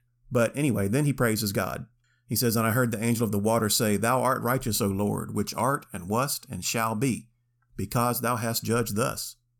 But anyway, then he praises God. He says, And I heard the angel of the water say, Thou art righteous, O Lord, which art and wast and shall be, because thou hast judged thus.